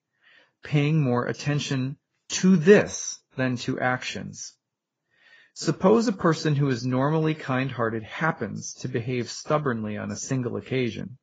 paying more attention to this than to actions. Suppose a person who is normally kind hearted happens to behave stubbornly on a single occasion,